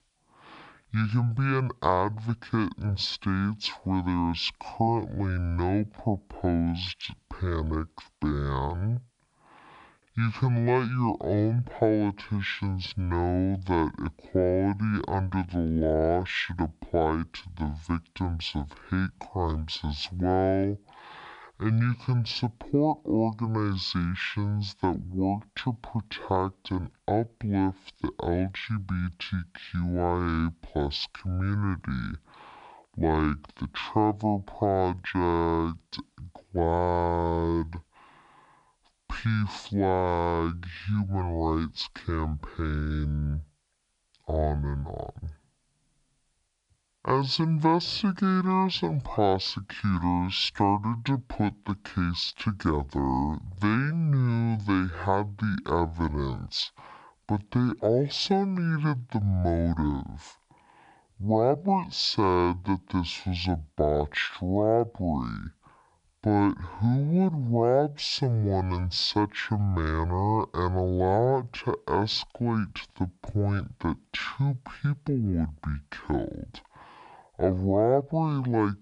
you can be an advocate in states where there is currently no proposed panic ban. You can let your own politicians know that equality under the law should apply to the victims of hate crimes as well, and you can support organizations that work to protect and uplift the LGBTQIA plus community, like the Trevor Project, GLAD, PFLAG, Human Rights Campaign, on and on. As investigators and prosecutors started to put the case together, they knew they had the evidence, but they also needed the motive. Robert said that this was a botched robbery. But who would rob someone in such a manner and allow it to escalate to the point that two people would be killed? A robbery